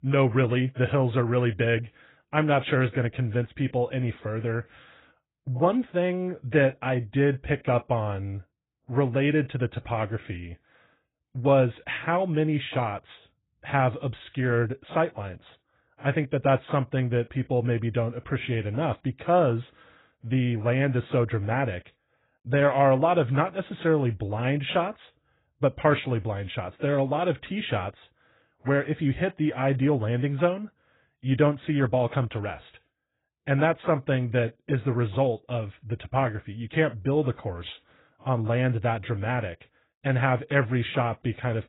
no, really, the hills are really big, I'm not sure is going to convince people any further. One thing that I did pick up on related to the topography. Was how many shots have obscured sight lines? I think that that's something that people maybe don't appreciate enough because the land is so dramatic. There are a lot of not necessarily blind shots, but partially blind shots. There are a lot of tee shots where if you hit the ideal landing zone, you don't see your ball come to rest. And that's something that is the result of the topography. You can't build a course on land that dramatic and have every shot be kind of